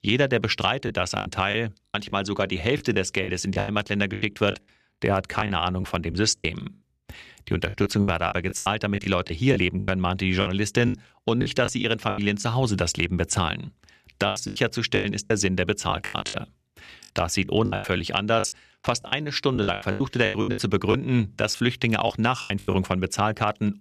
jeder, der bestreitet, dass ein Teil, manchmal sogar die Hälfte des Geldes in die Heimatländer geschickt wird, der hat keine Ahnung von dem System. Die Unterstützung war dabei gezahlt, damit die Leute hier leben können, mahnte die Journalistin und nicht, dass sie ihren Familien zu Hause das Leben bezahlen. Das sicherzustellen ist der Sinn der Bezahlkarte. Das sieht Onay völlig anders. Fast eine Stunde lang versuchte der Grüne zu begründen, dass Flüchtlinge auch nach Einführung von Bezahlkarten